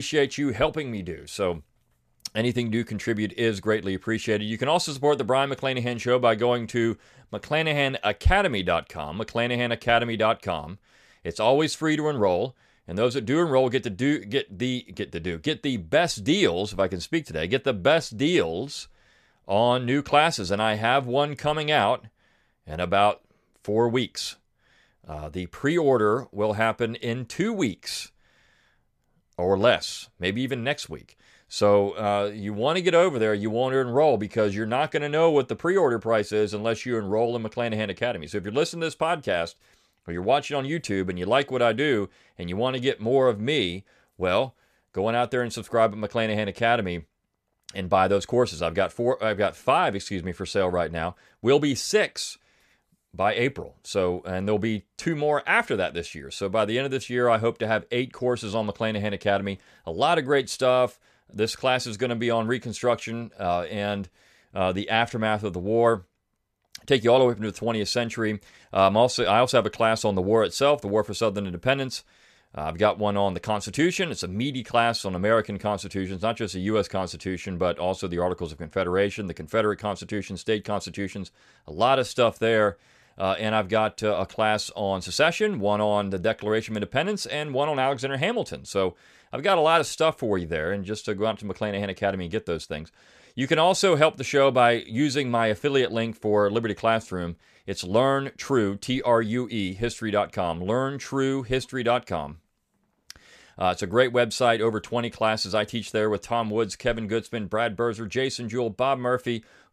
you helping me do. So, Anything do contribute is greatly appreciated. You can also support the Brian McClanahan show by going to mclanehanacademy.com, mclanehanacademy.com. It's always free to enroll, and those that do enroll get to do, get the get to do get the best deals if I can speak today. Get the best deals on new classes and I have one coming out in about 4 weeks. Uh, the pre-order will happen in 2 weeks or less, maybe even next week. So uh, you want to get over there? You want to enroll because you're not going to know what the pre-order price is unless you enroll in McClanahan Academy. So if you're listening to this podcast or you're watching on YouTube and you like what I do and you want to get more of me, well, go on out there and subscribe to McClanahan Academy and buy those courses. I've got four. I've got five. Excuse me, for sale right now. we Will be six by April. So and there'll be two more after that this year. So by the end of this year, I hope to have eight courses on McClanahan Academy. A lot of great stuff. This class is going to be on Reconstruction uh, and uh, the aftermath of the war. Take you all the way up into the 20th century. Um, also, I also have a class on the war itself, the War for Southern Independence. Uh, I've got one on the Constitution. It's a meaty class on American constitutions, not just the U.S. Constitution, but also the Articles of Confederation, the Confederate Constitution, state constitutions, a lot of stuff there. Uh, and i've got uh, a class on secession one on the declaration of independence and one on alexander hamilton so i've got a lot of stuff for you there and just to go out to mclanahan academy and get those things you can also help the show by using my affiliate link for liberty classroom it's learntruetruehistory.com learntruehistory.com uh, it's a great website over 20 classes i teach there with tom woods kevin goodsman brad Berzer, jason jewell bob murphy